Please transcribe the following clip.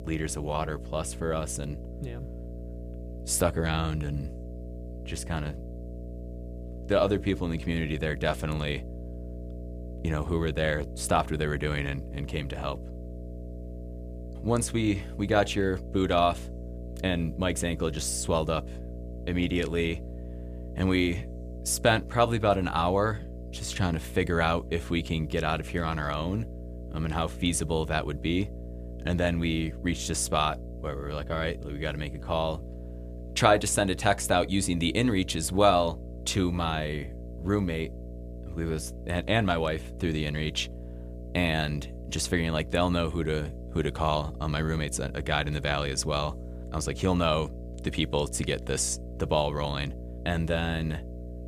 liters of water plus for us and yeah. stuck around and just kinda the other people in the community there definitely, you know, who were there stopped what they were doing and, and came to help. once we, we got your boot off and mike's ankle just swelled up immediately, and we spent probably about an hour just trying to figure out if we can get out of here on our own um, and how feasible that would be. and then we reached a spot where we were like, all right, we got to make a call. tried to send a text out using the inreach as well. To my roommate, who was and my wife through the in-reach and just figuring like they'll know who to who to call. Um, my roommate's a guide in the valley as well. I was like he'll know the people to get this the ball rolling. And then